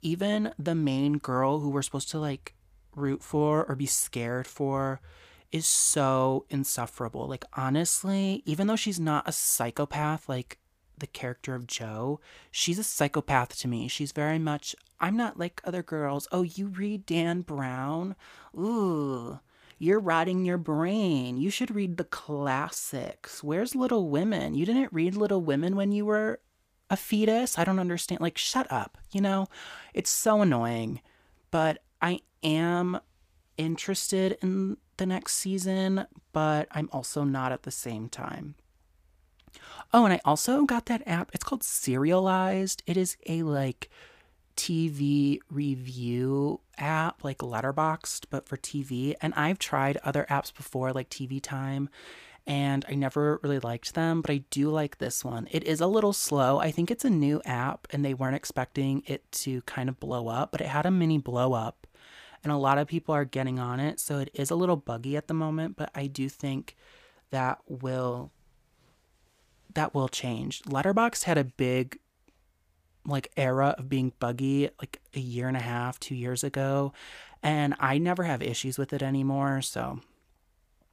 even the main girl who we're supposed to, like, root for or be scared for is so insufferable. Like, honestly, even though she's not a psychopath like the character of Joe, she's a psychopath to me. She's very much, I'm not like other girls. Oh, you read Dan Brown? Ooh. You're rotting your brain. You should read the classics. Where's Little Women? You didn't read Little Women when you were a fetus. I don't understand. Like, shut up. You know, it's so annoying. But I am interested in the next season, but I'm also not at the same time. Oh, and I also got that app. It's called Serialized. It is a like. TV review app like Letterboxd but for TV and I've tried other apps before like TV Time and I never really liked them but I do like this one. It is a little slow. I think it's a new app and they weren't expecting it to kind of blow up, but it had a mini blow up and a lot of people are getting on it so it is a little buggy at the moment, but I do think that will that will change. Letterboxd had a big like era of being buggy like a year and a half, 2 years ago and I never have issues with it anymore so